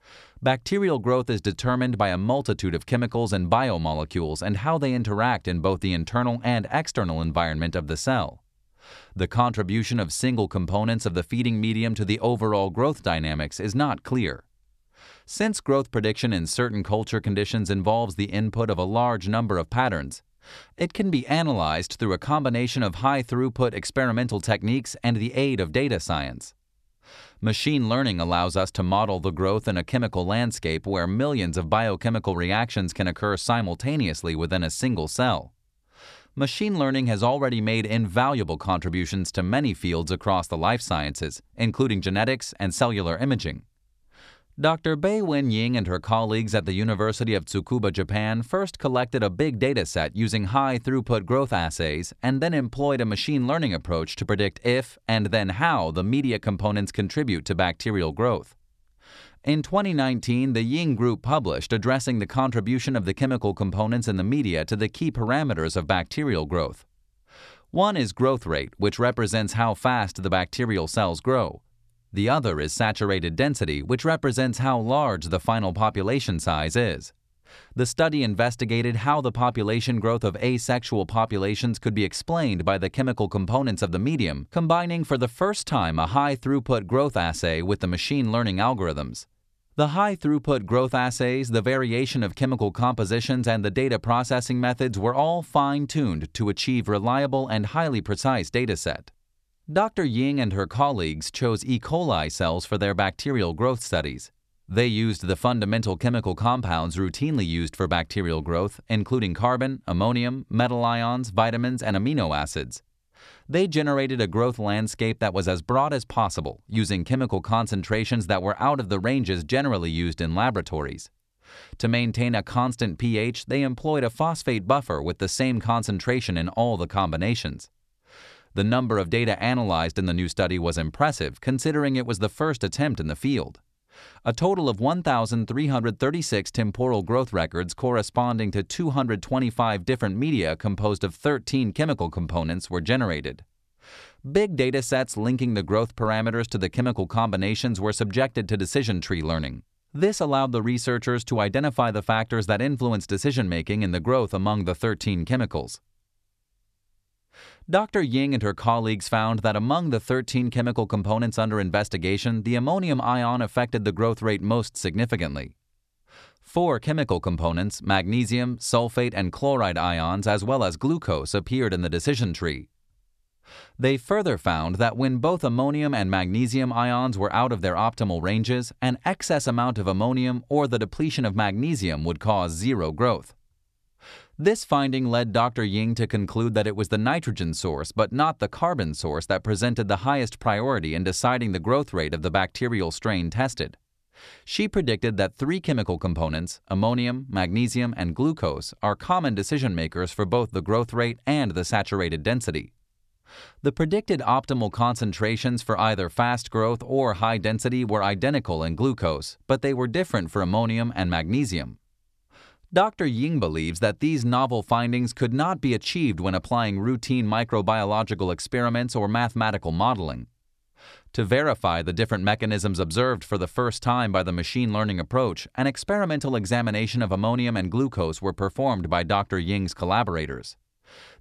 Bacterial growth is determined by a multitude of chemicals and biomolecules and how they interact in both the internal and external environment of the cell. The contribution of single components of the feeding medium to the overall growth dynamics is not clear. Since growth prediction in certain culture conditions involves the input of a large number of patterns, it can be analyzed through a combination of high throughput experimental techniques and the aid of data science. Machine learning allows us to model the growth in a chemical landscape where millions of biochemical reactions can occur simultaneously within a single cell. Machine learning has already made invaluable contributions to many fields across the life sciences, including genetics and cellular imaging. Dr. Bei Wen Ying and her colleagues at the University of Tsukuba, Japan first collected a big dataset using high-throughput growth assays and then employed a machine learning approach to predict if and then how the media components contribute to bacterial growth. In 2019, the Ying Group published addressing the contribution of the chemical components in the media to the key parameters of bacterial growth. One is growth rate, which represents how fast the bacterial cells grow. The other is saturated density, which represents how large the final population size is. The study investigated how the population growth of asexual populations could be explained by the chemical components of the medium, combining for the first time a high-throughput growth assay with the machine learning algorithms. The high-throughput growth assays, the variation of chemical compositions, and the data processing methods were all fine-tuned to achieve reliable and highly precise dataset. Dr. Ying and her colleagues chose E. coli cells for their bacterial growth studies. They used the fundamental chemical compounds routinely used for bacterial growth, including carbon, ammonium, metal ions, vitamins, and amino acids. They generated a growth landscape that was as broad as possible, using chemical concentrations that were out of the ranges generally used in laboratories. To maintain a constant pH, they employed a phosphate buffer with the same concentration in all the combinations. The number of data analyzed in the new study was impressive considering it was the first attempt in the field. A total of 1,336 temporal growth records corresponding to 225 different media composed of 13 chemical components were generated. Big data sets linking the growth parameters to the chemical combinations were subjected to decision tree learning. This allowed the researchers to identify the factors that influence decision making in the growth among the 13 chemicals. Dr. Ying and her colleagues found that among the 13 chemical components under investigation, the ammonium ion affected the growth rate most significantly. Four chemical components, magnesium, sulfate, and chloride ions, as well as glucose, appeared in the decision tree. They further found that when both ammonium and magnesium ions were out of their optimal ranges, an excess amount of ammonium or the depletion of magnesium would cause zero growth. This finding led Dr. Ying to conclude that it was the nitrogen source but not the carbon source that presented the highest priority in deciding the growth rate of the bacterial strain tested. She predicted that three chemical components ammonium, magnesium, and glucose are common decision makers for both the growth rate and the saturated density. The predicted optimal concentrations for either fast growth or high density were identical in glucose, but they were different for ammonium and magnesium. Dr. Ying believes that these novel findings could not be achieved when applying routine microbiological experiments or mathematical modeling. To verify the different mechanisms observed for the first time by the machine learning approach, an experimental examination of ammonium and glucose were performed by Dr. Ying's collaborators.